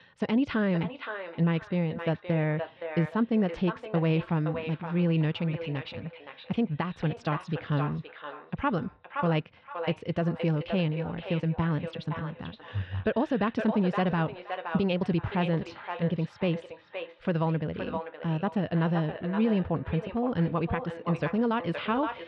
So, anytime in my experience that there is something that takes away from like really nurturing the connection i think that's when it starts to become a problem or like it's, it doesn't feel okay anymore it feels imbalanced or something like that mm-hmm. but also back to something you said about being able to be present and giving space for the vulnerability uh, that's a, another really important principle and what we practice in circling a lot is how